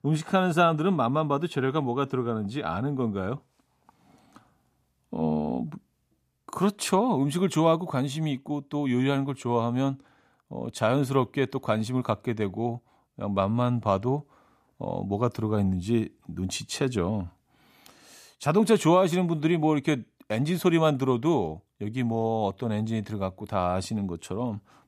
음식하는 사람들은 맛만 봐도 재료가 뭐가 들어가는지 아는 건가요? 어, 그렇죠. 음식을 좋아하고 관심이 있고 또 요리하는 걸 좋아하면 자연스럽게 또 관심을 갖게 되고 맛만 봐도 뭐가 들어가 있는지 눈치채죠. 자동차 좋아하시는 분들이 뭐 이렇게 엔진 소리만 들어도 여기 뭐 어떤 엔진이 들어갔고 다 아시는 것처럼